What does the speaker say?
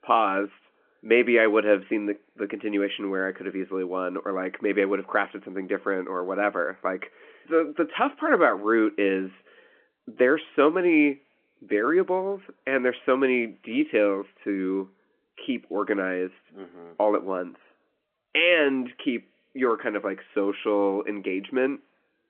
paused maybe i would have seen the, the continuation where i could have easily won or like maybe i would have crafted something different or whatever like the, the tough part about root is there's so many variables and there's so many details to keep organized mm-hmm. all at once and keep your kind of like social engagement